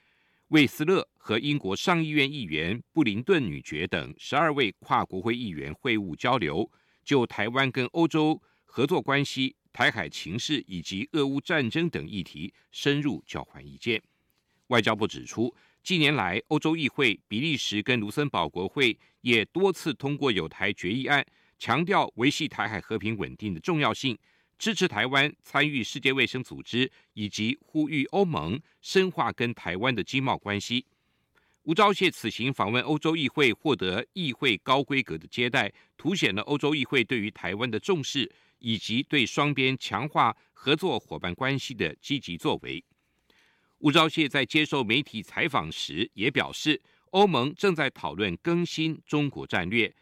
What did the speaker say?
魏斯勒和英国上议院议员布林顿女爵等十二位跨国会议员会晤交流，就台湾跟欧洲合作关系、台海情势以及俄乌战争等议题深入交换意见。外交部指出，近年来欧洲议会、比利时跟卢森堡国会也多次通过有台决议案，强调维系台海和平稳定的重要性。支持台湾参与世界卫生组织，以及呼吁欧盟深化跟台湾的经贸关系。吴钊燮此行访问欧洲议会，获得议会高规格的接待，凸显了欧洲议会对于台湾的重视，以及对双边强化合作伙伴关系的积极作为。吴钊燮在接受媒体采访时也表示，欧盟正在讨论更新中国战略